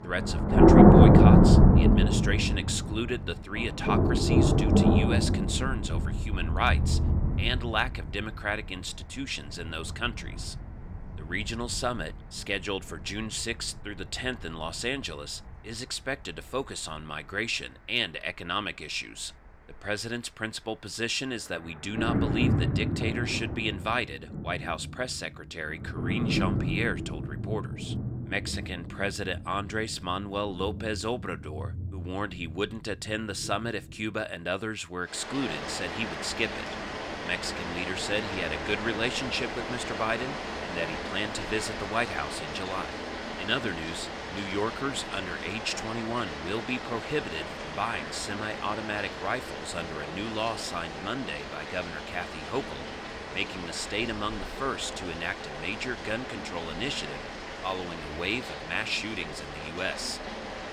of country boycotts the administration excluded the three autocracies due to US concerns over human rights and lack of democratic institutions in those countries the regional summit scheduled for June 6 through the 10th in Los Angeles is expected to focus on migration and economic issues the President's principal position is that we do not believe the dictators should be invited, White House Press Secretary Karine Jean-Pierre told reporters. Mexican President Andres Manuel Lopez Obrador, who warned he wouldn't attend the summit if Cuba and others were excluded, said he would skip it. The Mexican leader said he had a good relationship with Mr. Biden and that he planned to visit the White House in July. In other news, New Yorkers under age 21 will be prohibited from buying semi-automatic rifles under a new law signed Monday by Governor Kathy Hochul, making the state among the first to enact a major gun control initiative following a wave of mass shootings in the U.S.